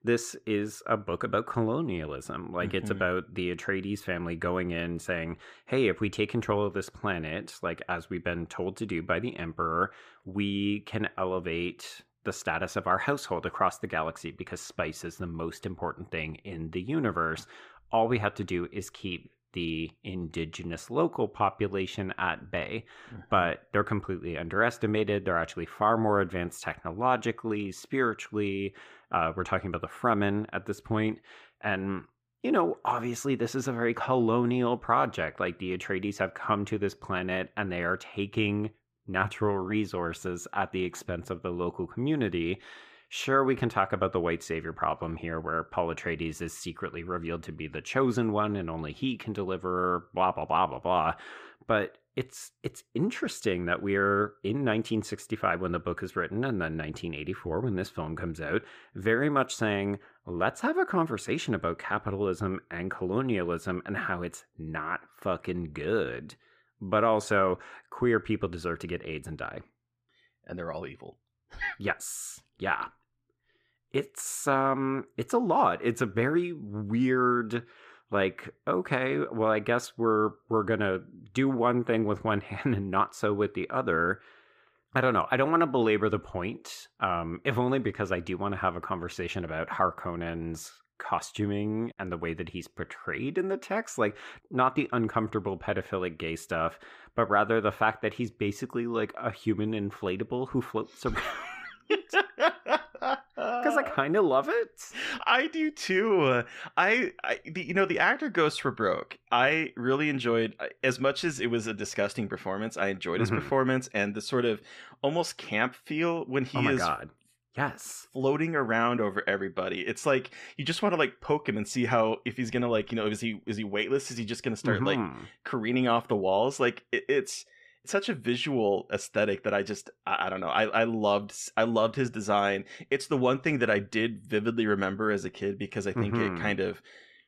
this is a book about colonialism. Like mm-hmm. it's about the Atreides family going in saying, Hey, if we take control of this planet, like as we've been told to do by the Emperor, we can elevate the status of our household across the galaxy because spice is the most important thing in the universe. All we have to do is keep the indigenous local population at bay, mm-hmm. but they're completely underestimated. They're actually far more advanced technologically, spiritually. Uh, we're talking about the Fremen at this point, and you know, obviously, this is a very colonial project. Like the Atreides have come to this planet, and they are taking natural resources at the expense of the local community. Sure, we can talk about the white savior problem here, where Paul Atreides is secretly revealed to be the chosen one and only he can deliver. Blah blah blah blah blah. But it's it's interesting that we're in 1965 when the book is written, and then 1984 when this film comes out, very much saying let's have a conversation about capitalism and colonialism and how it's not fucking good. But also, queer people deserve to get AIDS and die, and they're all evil. yes. Yeah. It's um it's a lot. It's a very weird like okay, well I guess we're we're going to do one thing with one hand and not so with the other. I don't know. I don't want to belabor the point. Um if only because I do want to have a conversation about Harkonnen's costuming and the way that he's portrayed in the text, like not the uncomfortable pedophilic gay stuff, but rather the fact that he's basically like a human inflatable who floats around. I kind of love it I do too I, I you know the actor ghosts were broke I really enjoyed as much as it was a disgusting performance I enjoyed his mm-hmm. performance and the sort of almost camp feel when he oh is God. yes floating around over everybody it's like you just want to like poke him and see how if he's gonna like you know is he is he weightless is he just gonna start mm-hmm. like careening off the walls like it, it's it's such a visual aesthetic that I just—I don't know—I I, loved—I loved his design. It's the one thing that I did vividly remember as a kid because I think mm-hmm. it kind of